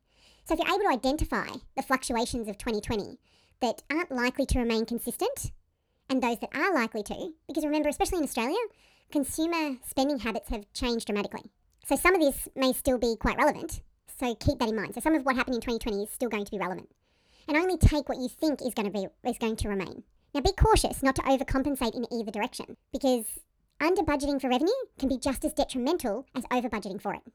So, if you're able to identify the fluctuations of 2020 that aren't likely to remain consistent and those that are likely to, because remember, especially in Australia, consumer spending habits have changed dramatically so some of this may still be quite relevant so keep that in mind so some of what happened in 2020 is still going to be relevant and only take what you think is going to be is going to remain now be cautious not to overcompensate in either direction because under budgeting for revenue can be just as detrimental as over budgeting for it